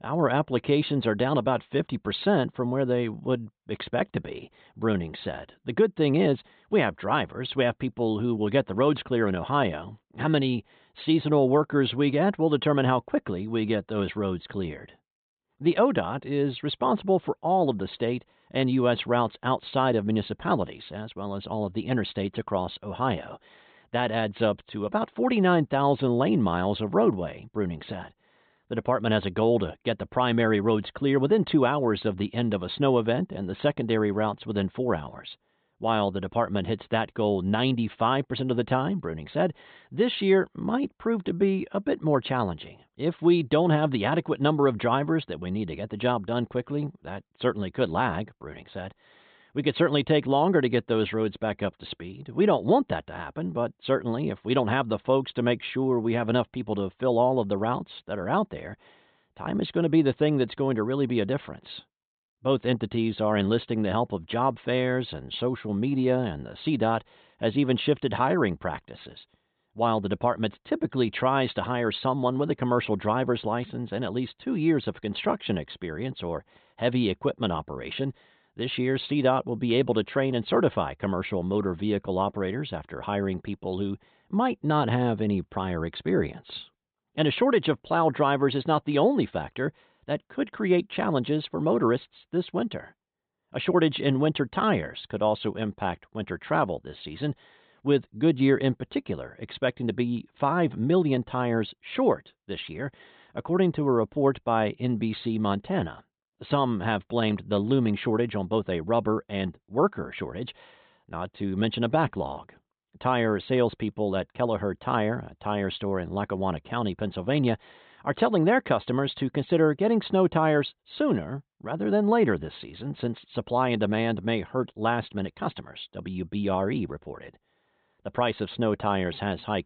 our applications are down about 50% from where they would expect to be, Bruning said. The good thing is we have drivers. We have people who will get the roads clear in Ohio. How many seasonal workers we get will determine how quickly we get those roads cleared. The ODOT is responsible for all of the state and U.S. routes outside of municipalities, as well as all of the interstates across Ohio. That adds up to about 49,000 lane miles of roadway, Bruning said. The department has a goal to get the primary roads clear within two hours of the end of a snow event and the secondary routes within four hours. While the department hits that goal 95% of the time, Bruning said, this year might prove to be a bit more challenging. If we don't have the adequate number of drivers that we need to get the job done quickly, that certainly could lag, Bruning said. We could certainly take longer to get those roads back up to speed. We don't want that to happen, but certainly if we don't have the folks to make sure we have enough people to fill all of the routes that are out there, time is going to be the thing that's going to really be a difference. Both entities are enlisting the help of job fairs and social media, and the CDOT has even shifted hiring practices. While the department typically tries to hire someone with a commercial driver's license and at least two years of construction experience or heavy equipment operation, this year CDOT will be able to train and certify commercial motor vehicle operators after hiring people who might not have any prior experience. And a shortage of plow drivers is not the only factor. That could create challenges for motorists this winter. A shortage in winter tires could also impact winter travel this season, with Goodyear in particular expecting to be 5 million tires short this year, according to a report by NBC Montana. Some have blamed the looming shortage on both a rubber and worker shortage, not to mention a backlog. Tire salespeople at Kelleher Tire, a tire store in Lackawanna County, Pennsylvania, are telling their customers to consider getting snow tires sooner rather than later this season, since supply and demand may hurt last minute customers, WBRE reported. The price of snow tires has